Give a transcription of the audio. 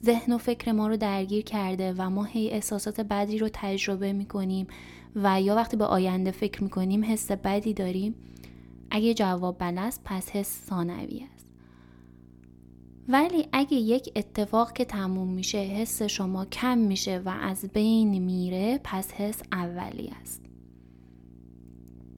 ذهن و فکر ما رو درگیر کرده و ما هی احساسات بدی رو تجربه می کنیم و یا وقتی به آینده فکر می کنیم حس بدی داریم؟ اگه جواب بله است پس حس ثانوی است. ولی اگه یک اتفاق که تموم میشه حس شما کم میشه و از بین میره پس حس اولی است.